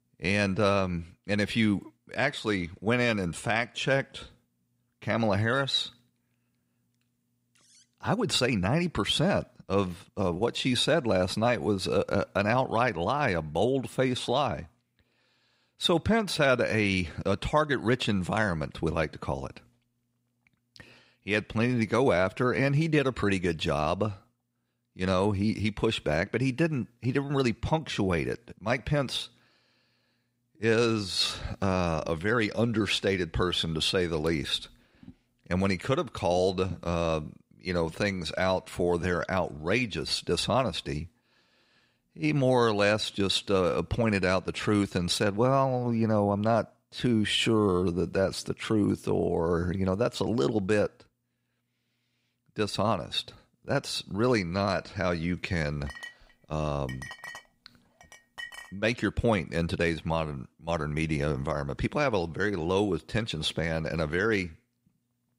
And um, and if you actually went in and fact checked Kamala Harris, I would say 90% of, of what she said last night was a, a, an outright lie, a bold faced lie. So Pence had a, a target rich environment, we like to call it. He had plenty to go after, and he did a pretty good job. You know, he, he pushed back, but he didn't. He didn't really punctuate it. Mike Pence is uh, a very understated person, to say the least. And when he could have called, uh, you know, things out for their outrageous dishonesty, he more or less just uh, pointed out the truth and said, "Well, you know, I'm not too sure that that's the truth, or you know, that's a little bit." Dishonest. That's really not how you can um, make your point in today's modern modern media environment. People have a very low attention span and a very